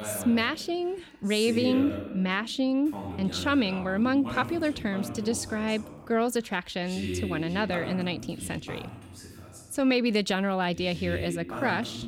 Smashing, raving, mashing, and chumming were among popular terms to describe. Girls' attraction to one another in the 19th century. So, maybe the general idea here is a crush,